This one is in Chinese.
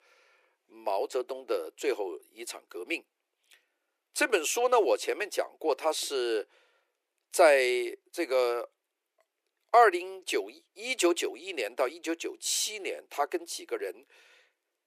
毛泽东的最后一场革命。这本书呢，我前面讲过，它是。在这个二零九一九九一年到一九九七年，他跟几个人